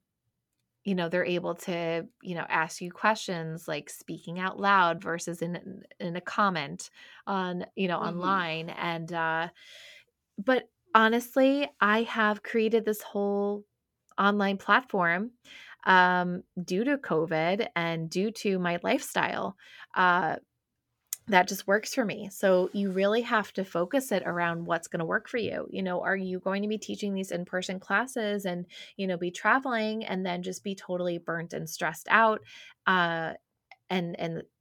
you know they're able to you know ask you questions like speaking out loud versus in in a comment on you know mm-hmm. online and uh but honestly i have created this whole online platform um due to covid and due to my lifestyle uh that just works for me. So you really have to focus it around what's going to work for you. You know, are you going to be teaching these in-person classes and, you know, be traveling and then just be totally burnt and stressed out? Uh and and